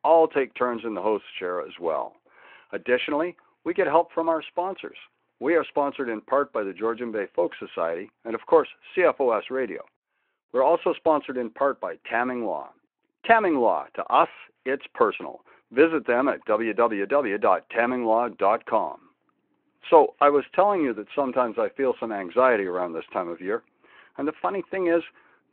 all take turns in the host chair as well. Additionally, we get help from our sponsors. We are sponsored in part by the Georgian Bay Folk Society and, of course, CFOS Radio. We're also sponsored in part by Tamming Law. Tamming Law, to us, it's personal. Visit them at www.tamminglaw.com. So, I was telling you that sometimes I feel some anxiety around this time of year, and the funny thing is,